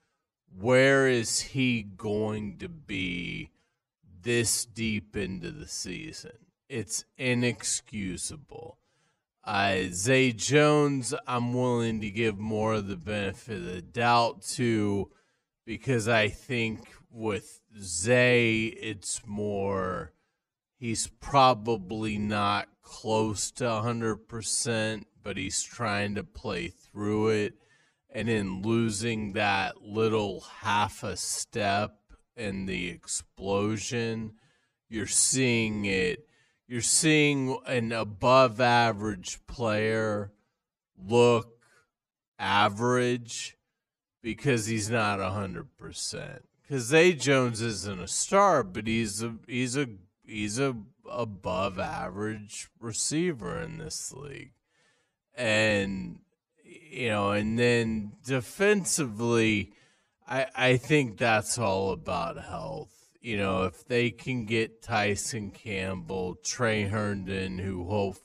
where is he going to be this deep into the season it's inexcusable uh, Zay Jones I'm willing to give more of the benefit of the doubt to because I think with Zay it's more he's probably not close to 100% but he's trying to play through it and in losing that little half a step in the explosion you're seeing it you're seeing an above average player look average because he's not 100% cuz Zay Jones isn't a star but he's a he's a he's a above average receiver in this league and you know and then defensively i think that's all about health you know if they can get tyson campbell trey herndon who